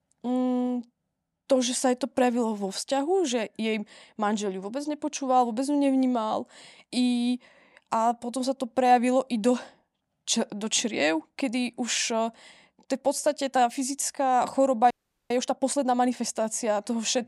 to, že sa jej to prejavilo vo vzťahu, že jej manžel ju vôbec nepočúval, vôbec ju nevnímal. A potom sa to prejavilo i do čriev, kedy už v podstate tá fyzická choroba je už tá posledná manifestácia toho